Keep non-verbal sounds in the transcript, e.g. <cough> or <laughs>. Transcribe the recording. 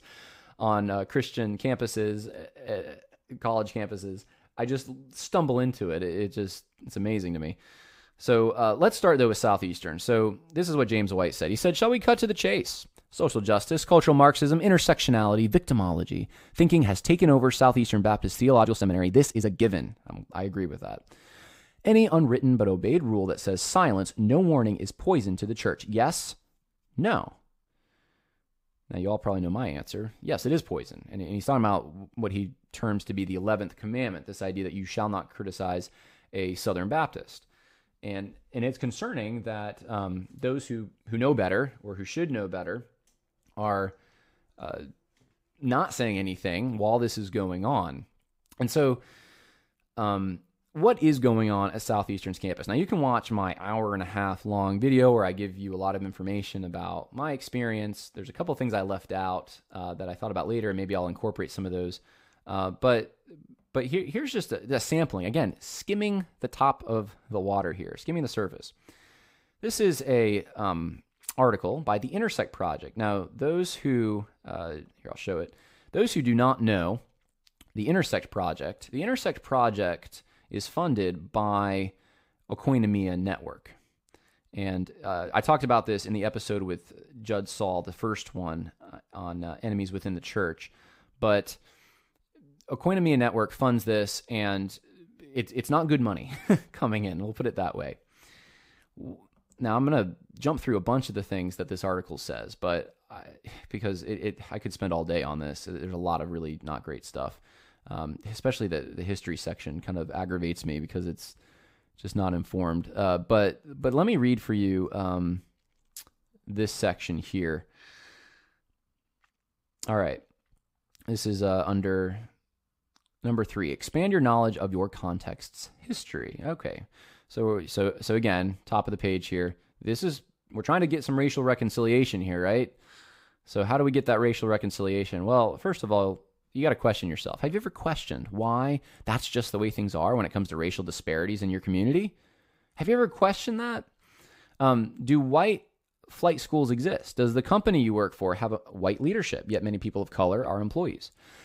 on uh, Christian campuses, uh, college campuses, I just stumble into it. It, it just, it's amazing to me. So uh, let's start though with Southeastern. So this is what James White said. He said, shall we cut to the chase? Social justice, cultural Marxism, intersectionality, victimology, thinking has taken over Southeastern Baptist Theological Seminary. This is a given. I'm, I agree with that. Any unwritten but obeyed rule that says silence, no warning, is poison to the church. Yes, no. Now you all probably know my answer. Yes, it is poison. And he's talking about what he terms to be the eleventh commandment: this idea that you shall not criticize a Southern Baptist. And and it's concerning that um, those who, who know better or who should know better are uh, not saying anything while this is going on. And so, um. What is going on at Southeastern's campus? Now you can watch my hour and a half long video where I give you a lot of information about my experience. There's a couple of things I left out uh, that I thought about later, and maybe I'll incorporate some of those. Uh, but but here, here's just a, a sampling. Again, skimming the top of the water here, skimming the surface. This is a um, article by the Intersect Project. Now those who uh, here I'll show it. Those who do not know the Intersect Project, the Intersect Project is funded by Aquinamia Network. And uh, I talked about this in the episode with Judd Saul, the first one uh, on uh, enemies within the church, but Aquinamia Network funds this and it, it's not good money <laughs> coming in, we'll put it that way. Now I'm gonna jump through a bunch of the things that this article says, but I, because it, it, I could spend all day on this, there's a lot of really not great stuff. Um, especially the, the history section kind of aggravates me because it's just not informed. Uh, but but let me read for you um, this section here. All right, this is uh, under number three: expand your knowledge of your context's history. Okay, so so so again, top of the page here. This is we're trying to get some racial reconciliation here, right? So how do we get that racial reconciliation? Well, first of all. You got to question yourself. Have you ever questioned why that's just the way things are when it comes to racial disparities in your community? Have you ever questioned that? Um, do white flight schools exist? Does the company you work for have a white leadership? Yet many people of color are employees.